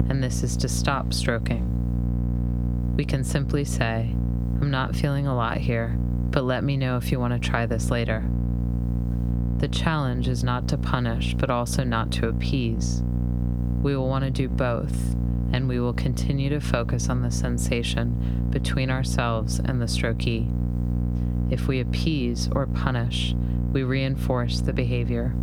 and this is to stop stroking. We can simply say, I'm not feeling a lot here, but let me know if you want to try this later. The challenge is not to punish, but also not to appease. We will want to do both, and we will continue to focus on the sensation between ourselves and the strokee. If we appease or punish, we reinforce the behavior.